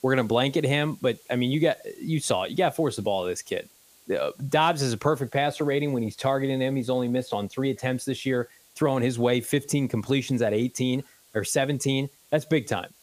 we're going to blanket him. But I mean, you got, you saw it. You got to force the ball to this kid. Uh, Dobbs is a perfect passer rating when he's targeting him. He's only missed on three attempts this year, throwing his way, 15 completions at 18 or 17. That's big time.